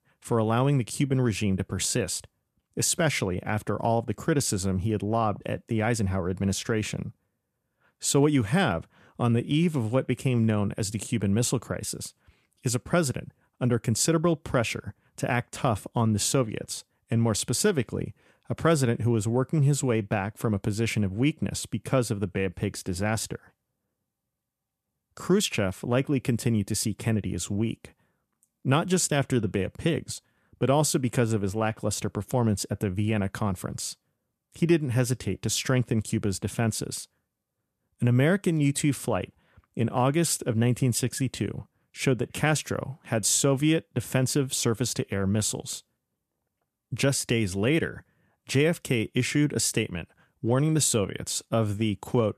for allowing the Cuban regime to persist, especially after all of the criticism he had lobbed at the Eisenhower administration. So, what you have, on the eve of what became known as the Cuban Missile Crisis, is a president under considerable pressure to act tough on the Soviets, and more specifically, a president who was working his way back from a position of weakness because of the Bay of Pigs disaster. Khrushchev likely continued to see Kennedy as weak, not just after the Bay of Pigs, but also because of his lackluster performance at the Vienna Conference. He didn't hesitate to strengthen Cuba's defenses. An American U 2 flight in August of 1962 showed that Castro had Soviet defensive surface to air missiles. Just days later, JFK issued a statement warning the Soviets of the